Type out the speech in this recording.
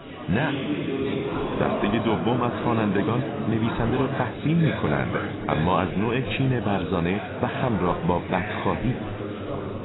نه. دسته دوم از خوانندگان نویسنده را تحسین می کنند اما از نوع کین ورزانه و همراه با بدخواهی.